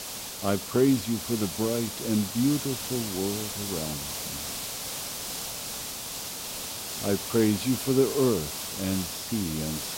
I praise you for the bright and beautiful world around me. I praise you for the earth and sea and